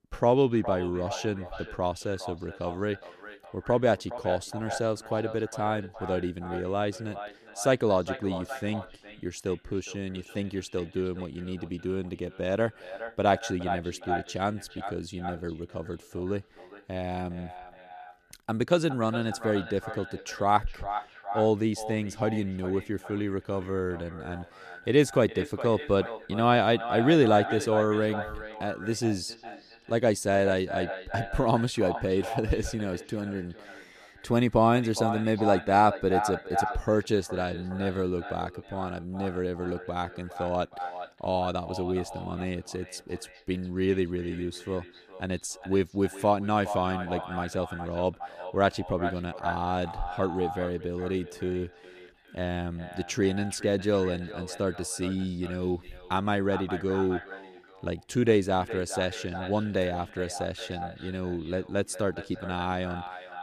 probably by rushing the process of recovery. We're probably actually costing ourselves quite a bit of time without even realising it. Psychologically, you think you're still pushing, you think you're still doing what you need to be doing to get better, but actually, you never stood a chance because you never recovered fully. Um, and because in running, it's very difficult to track all these things. How do you know if you're fully recovered? And and it is quite difficult. But you know, I I, I really like this aura ring. Uh, this is like I said, I. I I promise you I paid for this, you know, it's 220 pounds or something, maybe like that. But it's a it's a purchase that I've never looked back upon. I've never, ever looked back and thought, oh, that was a waste of money. It's it's it's been really, really useful. And it's we've we've now found like myself and Rob, we're actually probably going to add heart rate variability to um, the training schedule and and start to see, you know, am I ready to go? like two days after a session one day after a session you know let, let's start to keep an eye on